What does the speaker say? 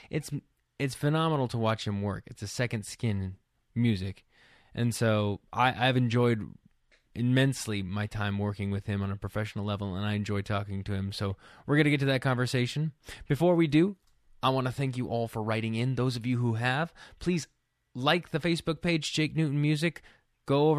it's, it's phenomenal to watch him work. It's a second skin music, and so I, I've enjoyed immensely my time working with him on a professional level, and I enjoy talking to him, so we're going to get to that conversation. Before we do, I want to thank you all for writing in, those of you who have, please like the Facebook page, Jake Newton Music. Go